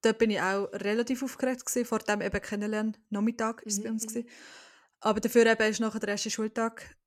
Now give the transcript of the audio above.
da bin ich auch relativ aufgeregt gewesen, vor dem eben kennenlernen noch mm-hmm. ist es bei uns gewesen. aber dafür war ich der erste Schultag